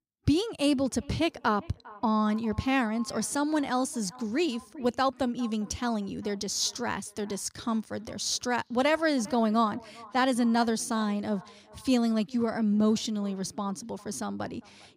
being able to pick up. On your parents' or someone else's grief without them even telling you their distress, their discomfort, their stress, whatever is going on. That is another sign of feeling like you are emotionally responsible for somebody.